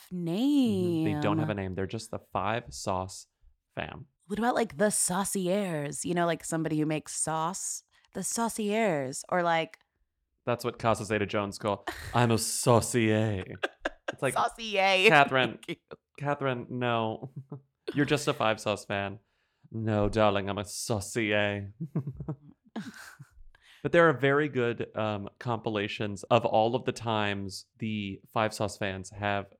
f- name. Mm-hmm. They don't have a name. They're just the Five Sauce Fam. What about like the Sauciers? You know, like somebody who makes sauce? The Sauciers. Or like. That's what Casa Zeta Jones call, I'm a saucier. It's like, Catherine, Catherine, you. no, you're just a five sauce fan. No, darling, I'm a saucier. but there are very good um, compilations of all of the times the five sauce fans have